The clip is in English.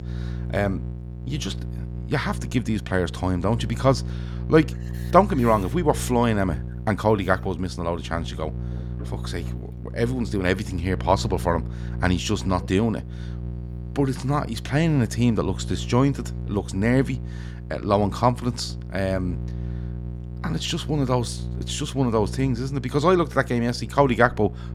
um, you just you have to give these players time, don't you? Because like, don't get me wrong, if we were flying Emma and Cody Gakbo was missing a lot of chance, you go, fuck's sake, everyone's doing everything here possible for him, and he's just not doing it. But it's not. He's playing in a team that looks disjointed, looks nervy, low on confidence. Um and it's just one of those. It's just one of those things, isn't it? Because I looked at that game yesterday. Cody Gakpo.